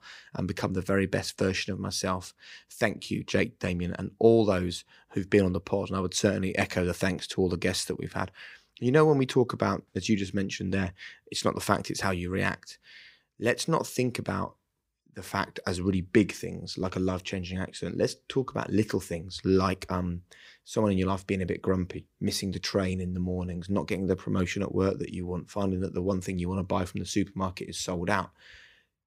and become the very best version of myself. Thank you, Jake, Damien, and all those who've been on the pod. And I would certainly echo the thanks to all the guests that we've had. You know, when we talk about, as you just mentioned there, it's not the fact, it's how you react. Let's not think about the fact as really big things like a love-changing accident. Let's talk about little things like um someone in your life being a bit grumpy, missing the train in the mornings, not getting the promotion at work that you want, finding that the one thing you want to buy from the supermarket is sold out.